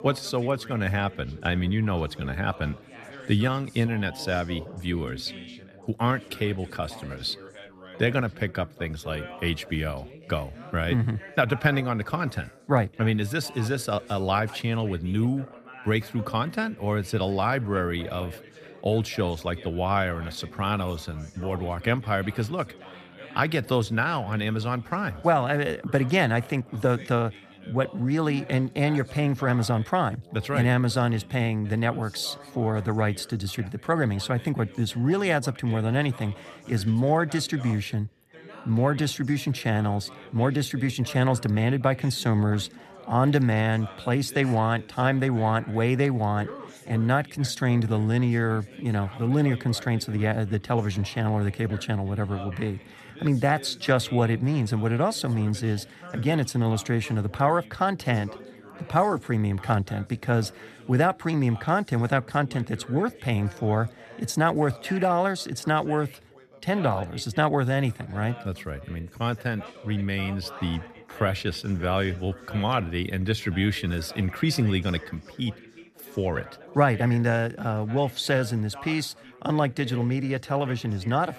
what's so what's going to happen I mean you know what's going to happen the young internet savvy viewers who aren't cable customers they're going to pick up things like HBO go right mm-hmm. now depending on the content right I mean is this is this a, a live channel with new breakthrough content or is it a library of old shows like The Wire and The Sopranos and Boardwalk Empire because look I get those now on Amazon Prime well but again I think the the what really and, and you're paying for Amazon Prime that's right and Amazon is paying the networks for the rights to distribute the programming so I think what this really adds up to more than anything is more distribution more distribution channels, more distribution channels demanded by consumers on demand, place they want, time they want, way they want, and not constrained to the linear you know the linear constraints of the uh, the television channel or the cable channel, whatever it will be i mean that 's just what it means, and what it also means is again it 's an illustration of the power of content, the power of premium content because without premium content, without content that 's worth paying for it 's not worth two dollars it 's not worth. $10. It's not worth anything, right? That's right. I mean, content remains the precious and valuable commodity, and distribution is increasingly going to compete for it. Right. I mean, the, uh, Wolf says in this piece Unlike digital media, television is not a